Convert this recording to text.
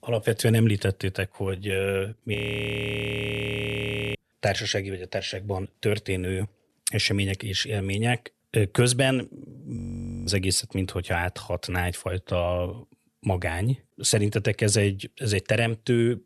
Alapvetően említettétek, hogy milyen társasági, vagy a társaságban történő események és élmények. Közben az egészet, mint áthatná egyfajta magány. Szerintetek ez egy, ez egy teremtő,